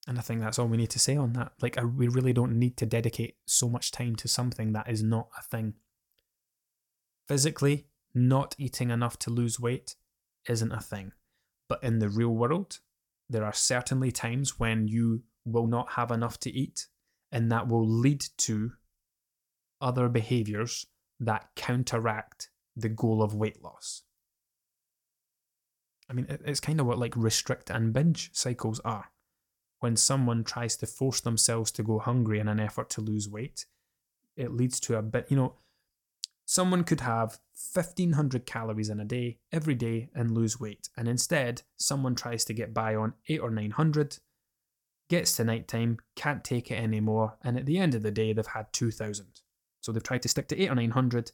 And I think that's all we need to say on that. Like, I, we really don't need to dedicate so much time to something that is not a thing. Physically, not eating enough to lose weight isn't a thing, but in the real world, there are certainly times when you will not have enough to eat, and that will lead to other behaviors that counteract the goal of weight loss. I mean, it's kind of what like restrict and binge cycles are. When someone tries to force themselves to go hungry in an effort to lose weight, it leads to a bit, you know someone could have 1500 calories in a day every day and lose weight and instead someone tries to get by on eight or 900 gets to nighttime can't take it anymore and at the end of the day they've had two thousand so they've tried to stick to eight or 900